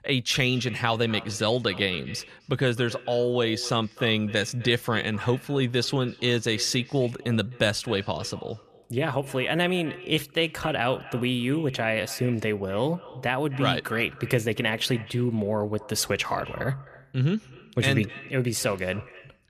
a change in how they make Zelda games, because there's always something that's different. And hopefully this one is a sequel in the best way possible. Yeah, hopefully. And I mean, if they cut out the Wii U, which I assume they will, that would be right. great because they can actually do more with the Switch hardware, mm-hmm. which and would be it would be so good.